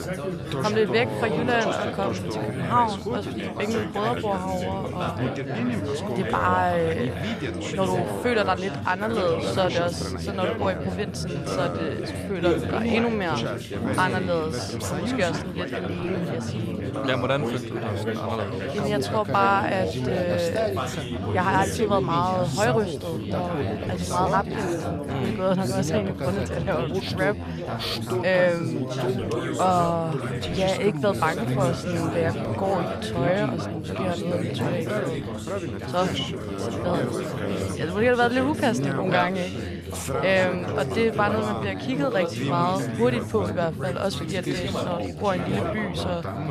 komme lidt væk fra Jylland og komme til København. Også fordi begge mine brødre bor herover og det er bare... Øh, når du føler dig lidt anderledes, så er det også... Så når du bor i provinsen, så, er det, så føler du dig endnu mere Anderledes, og måske også sådan lidt alene, vil jeg sige. Ja, hvordan følte du dig sådan anderledes? Jamen, jeg tror bare, at øh, jeg har altid været meget højrystet og altså meget rapkæftet. Mm. Det er nok også en af grunde til, at lave laver rap. Øhm, og jeg ja, har ikke været bange for, sådan, hvad jeg går i at tøje. Og, sådan, måske har noget af mit tøj ikke været så... Hvad havde jeg sådan noget? Måske, måske jeg har det været lidt upaste nogle ja. gange, ikke? Øhm, og det er bare noget, man bliver kigget rigtig meget hurtigt på i hvert fald, også fordi, at det, når du bor i en lille by, så